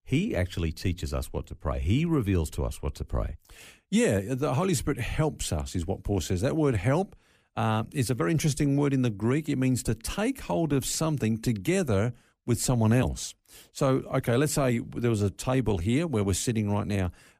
he actually teaches us what to pray he reveals to us what to pray yeah the holy spirit helps us is what paul says that word help uh, is a very interesting word in the greek it means to take hold of something together with someone else so okay let's say there was a table here where we're sitting right now